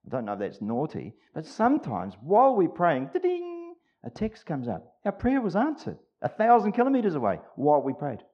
I don't know if that's naughty, but sometimes while we're praying, a text comes up. Our prayer was answered a thousand kilometres away while we prayed.